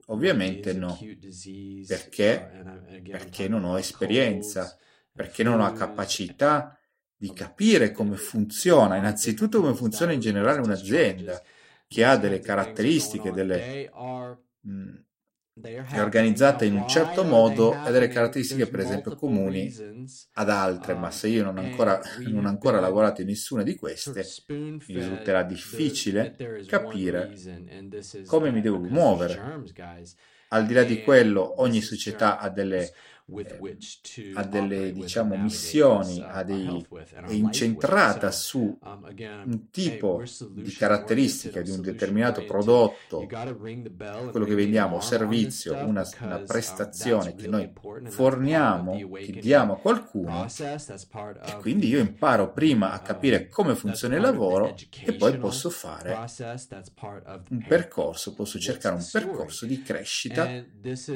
ovviamente no perché perché non ho esperienza perché non ho capacità di capire come funziona, innanzitutto come funziona in generale un'azienda che ha delle caratteristiche, delle mh, è organizzata in un certo modo, ha delle caratteristiche per esempio comuni ad altre, ma se io non ancora non ho ancora lavorato in nessuna di queste, mi risulterà difficile capire come mi devo muovere. Al di là di quello, ogni società ha delle ehm, ha delle diciamo missioni, ha dei è incentrata su un tipo di caratteristica di un determinato prodotto quello che vendiamo, servizio una, una prestazione che noi forniamo che diamo a qualcuno e quindi io imparo prima a capire come funziona il lavoro e poi posso fare un percorso posso cercare un percorso di crescita